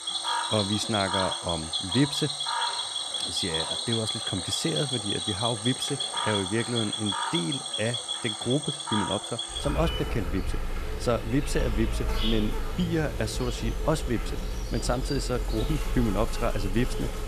og vi snakker om vipse, så siger ja, det er jo også lidt kompliceret, fordi at vi har jo vipse, er jo i virkeligheden en del af den gruppe humanoptræer, som også bliver kaldt vipse. Så vipse er vipse, men bier er så at sige også vipse, men samtidig så gruppen hymenopter altså vipsene,